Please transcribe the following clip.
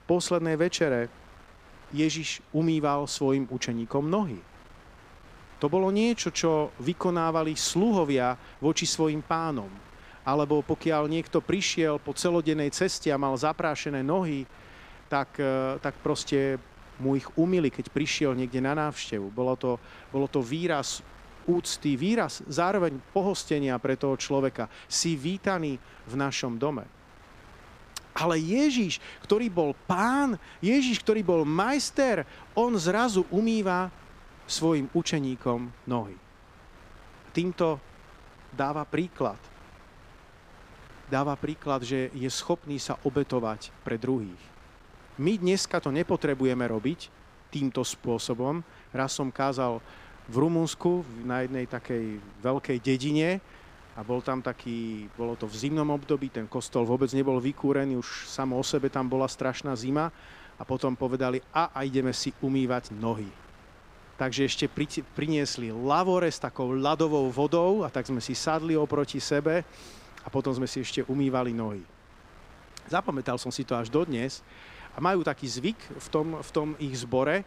poslednej večere Ježiš umýval svojim učeníkom nohy. To bolo niečo, čo vykonávali sluhovia voči svojim pánom. Alebo pokiaľ niekto prišiel po celodennej ceste a mal zaprášené nohy, tak, tak proste mu ich umili, keď prišiel niekde na návštevu. Bolo to, bolo to výraz úcty, výraz zároveň pohostenia pre toho človeka. Si vítaný v našom dome. Ale Ježiš, ktorý bol pán, Ježiš, ktorý bol majster, on zrazu umýva svojim učeníkom nohy. Týmto dáva príklad dáva príklad, že je schopný sa obetovať pre druhých. My dneska to nepotrebujeme robiť týmto spôsobom. Raz som kázal v Rumunsku na jednej takej veľkej dedine a bol tam taký, bolo to v zimnom období, ten kostol vôbec nebol vykúrený, už samo o sebe tam bola strašná zima a potom povedali, a, a ideme si umývať nohy. Takže ešte priniesli lavore s takou ľadovou vodou a tak sme si sadli oproti sebe a potom sme si ešte umývali nohy. Zapamätal som si to až dodnes a majú taký zvyk v tom, v tom, ich zbore,